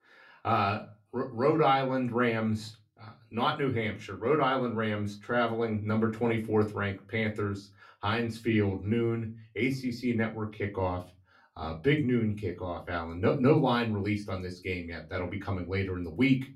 uh R- rhode island rams uh, not New Hampshire, Rhode Island Rams traveling, number 24th ranked Panthers, Hines Field, noon, ACC network kickoff, uh, big noon kickoff, Alan. No, no line released on this game yet. That'll be coming later in the week